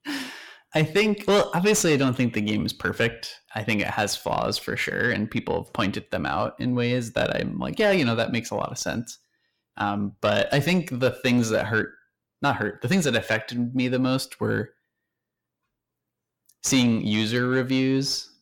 I think, well, obviously, I don't think the game is perfect. I think it has flaws for sure. And people have pointed them out in ways that I'm like, yeah, you know, that makes a lot of sense. Um, but I think the things that hurt, not hurt, the things that affected me the most were seeing user reviews,